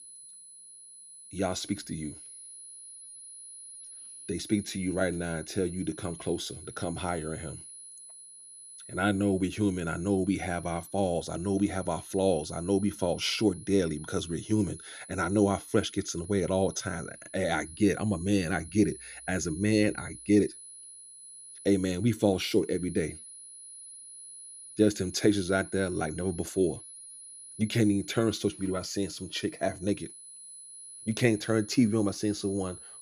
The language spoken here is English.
y'all speaks to you. They speak to you right now and tell you to come closer, to come higher in him. And I know we're human. I know we have our falls. I know we have our flaws. I know we fall short daily because we're human. And I know our flesh gets in the way at all times. Hey, I get it. I'm a man. I get it. As a man, I get it. Hey, man, We fall short every day. There's temptations out there like never before. You can't even turn social media by seeing some chick half naked. You can't turn TV on by seeing someone.